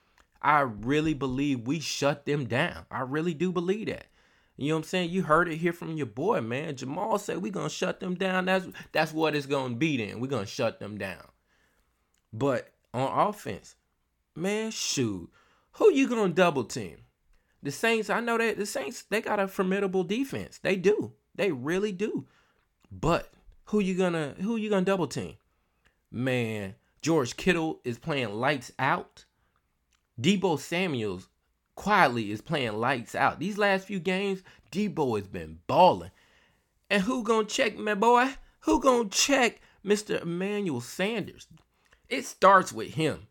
I really believe we shut them down. I really do believe that. You know what I'm saying? You heard it here from your boy, man. Jamal said we're gonna shut them down. That's, that's what it's gonna be then. We're gonna shut them down. But on offense, man, shoot. Who you gonna double team? The Saints, I know that the Saints, they got a formidable defense. They do. They really do. But who you gonna? Who you gonna double team, man? George Kittle is playing lights out. Debo Samuel's quietly is playing lights out. These last few games, Debo has been balling. And who gonna check my boy? Who gonna check Mr. Emmanuel Sanders? It starts with him,